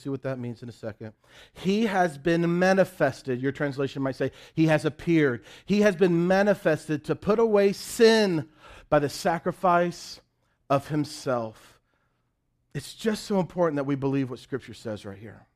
see what that means in a second he has been manifested your translation might say he has appeared he has been manifested to put away sin by the sacrifice of himself it's just so important that we believe what scripture says right here